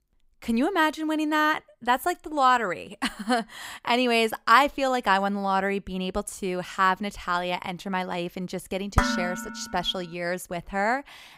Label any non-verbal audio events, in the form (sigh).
Can you imagine winning that? That's like the lottery. (laughs) Anyways, I feel like I won the lottery being able to have Natalia enter my life and just getting to share such special years with her.